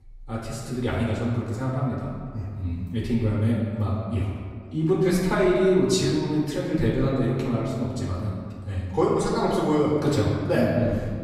아티스트들이 아닌가 저는 그렇게 생각을 합니다. 음. 메팅그램의 음, 음악이요. Yeah. 이분들의 스타일이 뭐 지금은 트렌드를 대변한다 이렇게 말할 수는 없지만은. 네 거의 뭐 상관 없어 보여요. 그렇 네,